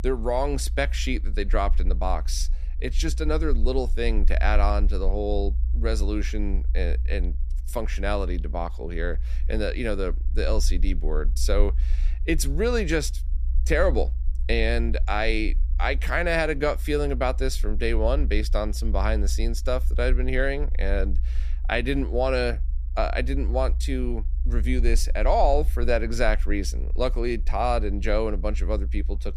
their wrong spec sheet that they dropped in the box. It's just another little thing to add on to the whole resolution and, and functionality debacle here, and the you know the the LCD board. So it's really just terrible, and I. I kind of had a gut feeling about this from day one, based on some behind-the-scenes stuff that I'd been hearing, and I didn't want to. Uh, I didn't want to review this at all for that exact reason. Luckily, Todd and Joe and a bunch of other people took